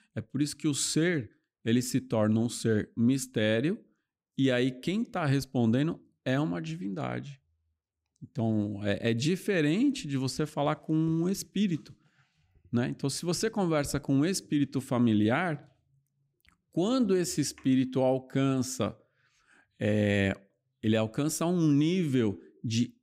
É por isso que o ser, ele se torna um ser mistério e aí quem está respondendo é uma divindade. Então é, é diferente de você falar com um espírito, né? Então, se você conversa com um espírito familiar, quando esse espírito alcança, é, ele alcança um nível de